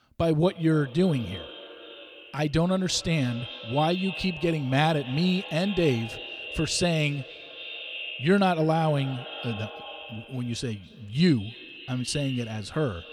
by what you're doing here. I don't understand why you keep getting mad at me and Dave for saying you're not allowing... Uh, no, when you say you, I'm saying it as her.